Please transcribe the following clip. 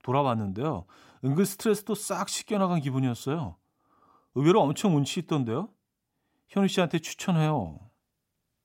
돌아왔는데요. 은근 스트레스도 싹 씻겨나간 기분이었어요. 의외로 엄청 운치 있던데요? 현우 씨한테 추천해요.